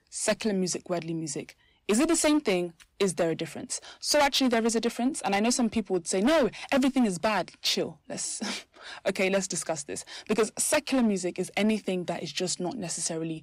secular music, worldly music. Is it the same thing? Is there a difference? So actually, there is a difference, and I know some people would say, "No, everything is bad." Chill. Let's, okay, let's discuss this because secular music is anything that is just not necessarily